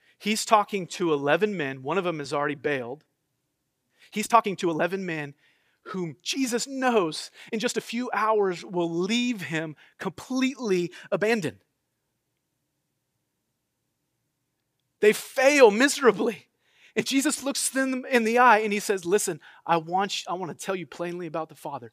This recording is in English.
He's talking to 11 men. One of them has already bailed. He's talking to 11 men whom Jesus knows in just a few hours will leave him completely abandoned. They fail miserably. And Jesus looks them in the eye and he says, Listen, I want, you, I want to tell you plainly about the Father.